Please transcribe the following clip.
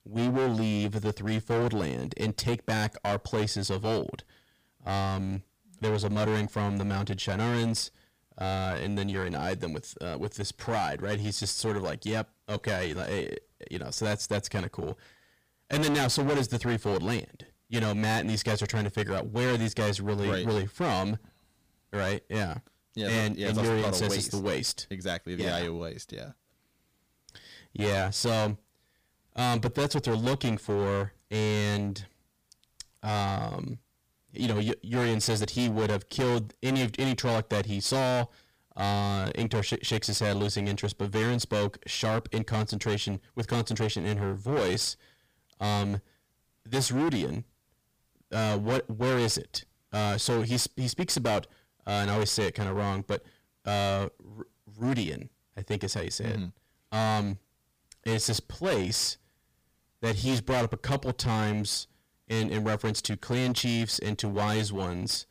we will leave the Threefold Land and take back our places of old. Um, there was a muttering from the Mounted Shinarans. Uh, and then Urien eyed them with uh, with this pride, right? He's just sort of like, yep, okay, like, you know so that's that's kind of cool and then now so what is the threefold land you know matt and these guys are trying to figure out where are these guys really right. really from right yeah yeah and, like, yeah, and Urian says it's the waste exactly the value yeah. waste yeah yeah so um but that's what they're looking for and um you know U- Urian says that he would have killed any of any trolloc that he saw uh Inktar sh- shakes his head losing interest but Varen spoke sharp in concentration with concentration in her voice um this rudian uh what where is it uh so he he speaks about uh, and i always say it kind of wrong but uh R- rudian i think is how you say mm-hmm. it um and it's this place that he's brought up a couple times in in reference to clan chiefs and to wise ones